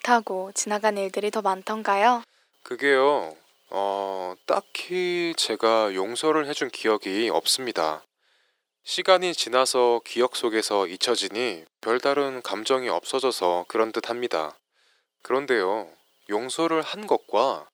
지나간 일들이 더 많던가요 그게요 어 딱히 제가 용서를 해준 기억이 없습니다. 시간이 지나서 기억 속에서 잊혀지니 별다른 감정이 없어져서 그런 듯 합니다. 그런데요, 용서를 한 것과